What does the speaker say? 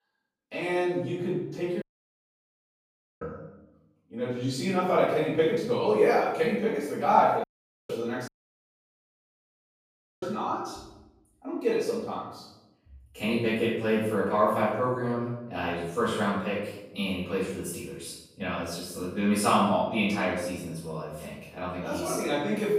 and you could take your Ritter you know did you see enough out of kenny pickett to go oh yeah kenny pickett's the guy for the for the next ritter's not i don't get it sometimes kenny pickett played for a power five program uh, he was a first round pick and he plays for the steelers you know it's just like, we saw him all, the entire season as well i think i don't think and that's he's... what i mean i think if